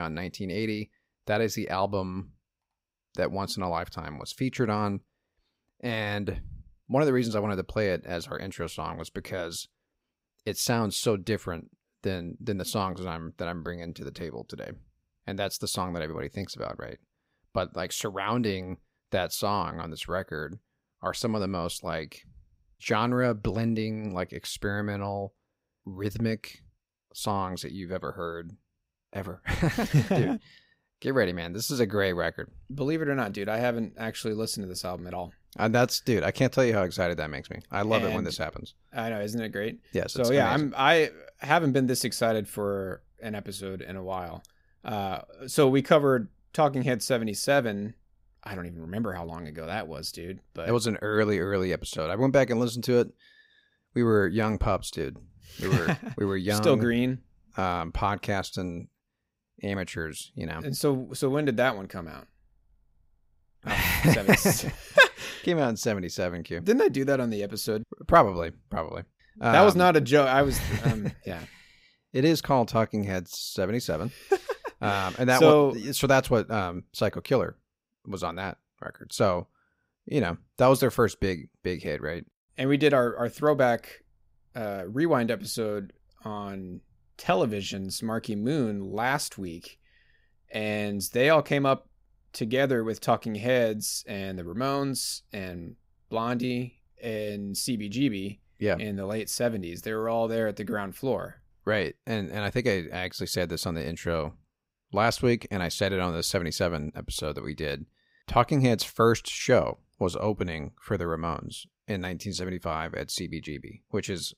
out in nineteen eighty. That is the album that "Once in a Lifetime" was featured on, and one of the reasons I wanted to play it as our intro song was because it sounds so different than than the songs that I'm that I'm bringing to the table today. And that's the song that everybody thinks about, right? But like surrounding that song on this record are some of the most like. Genre blending, like experimental rhythmic songs that you've ever heard, ever. dude, get ready, man. This is a great record. Believe it or not, dude, I haven't actually listened to this album at all. And that's, dude, I can't tell you how excited that makes me. I love and, it when this happens. I know. Isn't it great? Yes. So, amazing. yeah, I I haven't been this excited for an episode in a while. uh So, we covered Talking Head 77. I don't even remember how long ago that was, dude. But it was an early, early episode. I went back and listened to it. We were young pups, dude. We were we were young, still green, um, podcasting amateurs, you know. And so, so when did that one come out? Oh, Came out in seventy-seven. Q. Didn't I do that on the episode? Probably, probably. That um, was not a joke. I was, um, yeah. it is called Talking Heads seventy-seven, um, and that so, will, so that's what um, Psycho Killer. Was on that record. So, you know, that was their first big, big hit, right? And we did our, our throwback uh, rewind episode on television's Marky Moon last week. And they all came up together with Talking Heads and the Ramones and Blondie and CBGB yeah. in the late 70s. They were all there at the ground floor. Right. And And I think I actually said this on the intro last week, and I said it on the 77 episode that we did. Talking Heads' first show was opening for the Ramones in 1975 at CBGB, which is